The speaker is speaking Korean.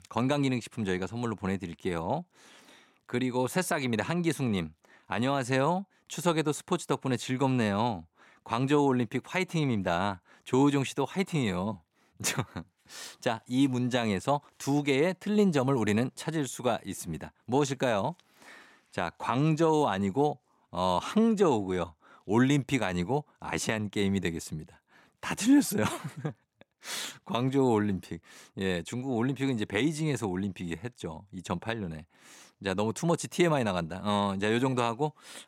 건강 기능 식품 저희가 선물로 보내 드릴게요. 그리고 새싹입니다. 한기숙 님. 안녕하세요. 추석에도 스포츠 덕분에 즐겁네요. 광저우 올림픽 파이팅입니다. 조우종 씨도 파이팅이에요. 저 자이 문장에서 두 개의 틀린 점을 우리는 찾을 수가 있습니다. 무엇일까요? 자 광저우 아니고 어 항저우고요. 올림픽 아니고 아시안 게임이 되겠습니다. 다 틀렸어요. 광저우 올림픽 예 중국 올림픽은 이제 베이징에서 올림픽이 했죠. 2008년에. 자 너무 투머치 TMI 나간다. 어자요 정도 하고